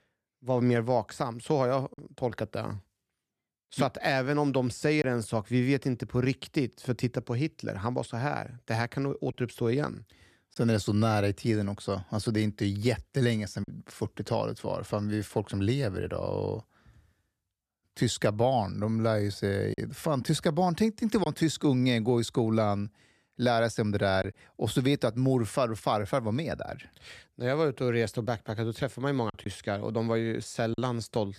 vara mer vaksam. Så har jag tolkat det. Så att mm. även om de säger en sak, vi vet inte på riktigt. För titta på Hitler, han var så här, Det här kan återuppstå igen. Sen är det så nära i tiden också. Alltså Det är inte jättelänge sedan 40-talet var. För vi är folk som lever idag. Och... Tyska barn, de lär ju sig fan, tyska barn. tänk dig inte vara en tysk unge, gå i skolan, lära sig om det där och så vet du att morfar och farfar var med där. När jag var ute och reste och backpackade då träffade man ju många tyskar och de var ju sällan